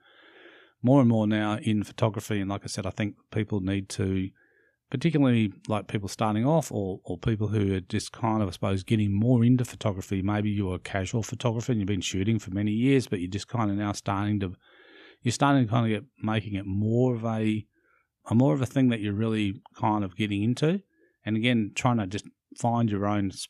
more and more now in photography. And like I said, I think people need to particularly like people starting off or, or people who are just kind of i suppose getting more into photography maybe you're a casual photographer and you've been shooting for many years but you're just kind of now starting to you're starting to kind of get making it more of a, a more of a thing that you're really kind of getting into and again trying to just find your own